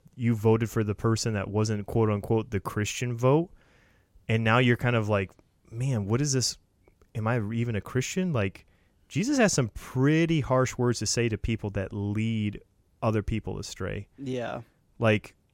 you voted for the person that wasn't "quote unquote" the Christian vote, and now you're kind of like, man, what is this? Am I even a Christian? Like, Jesus has some pretty harsh words to say to people that lead other people astray. Yeah. Like,